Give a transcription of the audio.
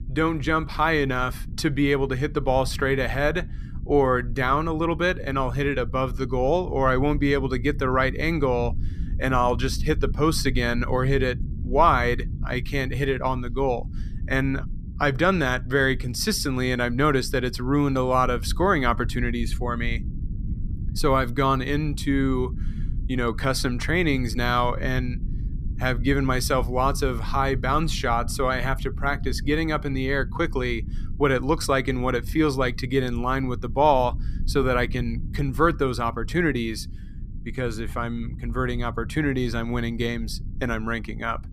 don't jump high enough to be able to hit the ball straight ahead or down a little bit and I'll hit it above the goal, or I won't be able to get the right angle and I'll just hit the post again or hit it wide, I can't hit it on the goal. And I've done that very consistently and I've noticed that it's ruined a lot of scoring opportunities for me. So I've gone into, you know, custom trainings now and have given myself lots of high bounce shots so I have to practice getting up in the air quickly what it looks like and what it feels like to get in line with the ball so that I can convert those opportunities. Because if I'm converting opportunities, I'm winning games and I'm ranking up